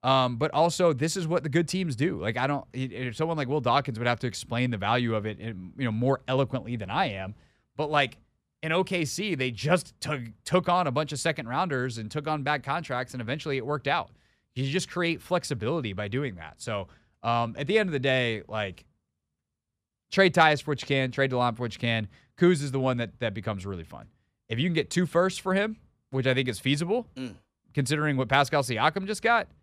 um, but also this is what the good teams do like i don't if someone like will dawkins would have to explain the value of it you know more eloquently than i am but like in okc they just t- took on a bunch of second rounders and took on bad contracts and eventually it worked out you just create flexibility by doing that so um, at the end of the day like trade ties for what you can trade delon for what you can kuz is the one that, that becomes really fun if you can get two firsts for him which I think is feasible mm. considering what Pascal Siakam just got.